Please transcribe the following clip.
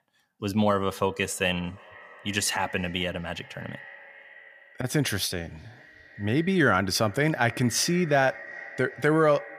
was more of a focus than. You just happen to be at a magic tournament. That's interesting. Maybe you're onto something. I can see that there there were a,